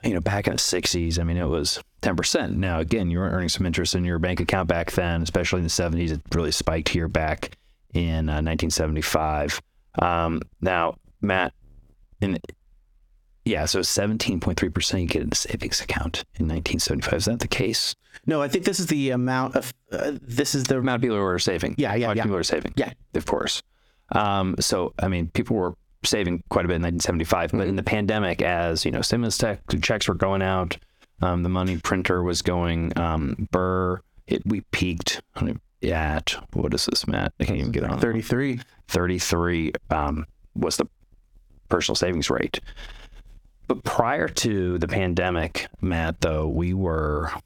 you know, back in the 60s, I mean, it was 10%. Now, again, you weren't earning some interest in your bank account back then, especially in the 70s. It really spiked here back in uh, 1975. Um, now, Matt, in, yeah, so 17.3% you get in the savings account in 1975. Is that the case? No, I think this is the amount of uh, this is the... the amount of people who are saving. Yeah, yeah, yeah. People are saving. Yeah, of course. Um, so, I mean, people were saving quite a bit in 1975, mm-hmm. but in the pandemic, as you know, stimulus tech, checks were going out, um, the money printer was going, um, bur we peaked at what is this, Matt? I can't That's even get like on 33. 33 um, was the personal savings rate? But prior to the pandemic, Matt, though we were.